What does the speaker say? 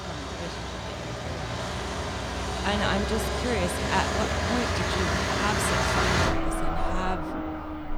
from the relationship that you and carrie have and i'm just curious at what point did you have such self-awareness and have